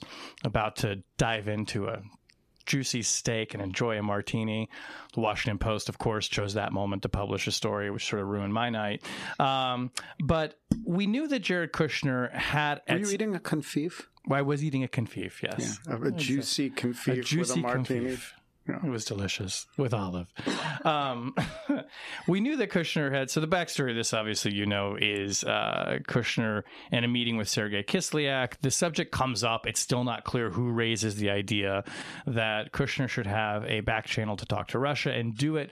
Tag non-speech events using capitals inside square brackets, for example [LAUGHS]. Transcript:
about to dive into a juicy steak and enjoy a martini, the Washington Post, of course, chose that moment to publish a story which sort of ruined my night. Um, but we knew that Jared Kushner had. Are you ex- eating a confief? Well, I was eating a confit, yes. Yeah. A, a juicy confit. A with juicy a martini it was delicious with olive um, [LAUGHS] we knew that kushner had so the backstory of this obviously you know is uh, kushner in a meeting with sergei kislyak the subject comes up it's still not clear who raises the idea that kushner should have a back channel to talk to russia and do it